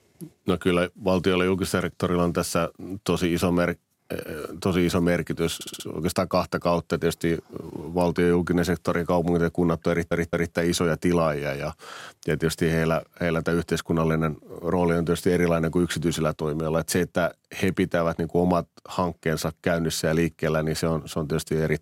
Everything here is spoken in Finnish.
No kyllä valtiolla ja julkis- on tässä tosi iso merkki tosi iso merkitys. Oikeastaan kahta kautta tietysti valtio, julkinen sektori, kaupungit ja kunnat ovat erittäin isoja tilaajia ja tietysti heillä, heillä tämä yhteiskunnallinen rooli on tietysti erilainen kuin yksityisellä toimijoilla. Että Se, että he pitävät niin omat hankkeensa käynnissä ja liikkeellä, niin se on, se on tietysti